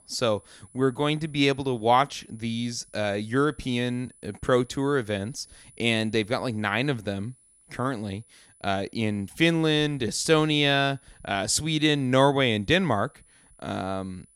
so we're going to be able to watch these uh, European pro tour events and they've got like nine of them currently uh, in Finland Estonia uh, Sweden Norway and Denmark and um,